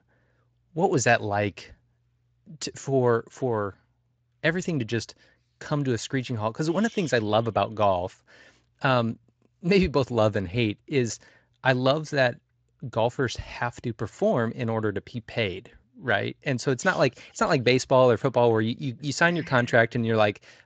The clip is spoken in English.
what was that like to, for for everything to just come to a screeching halt? Because one of the things I love about golf, um, maybe both love and hate, is I love that golfers have to perform in order to be paid right and so it's not like it's not like baseball or football where you, you you sign your contract and you're like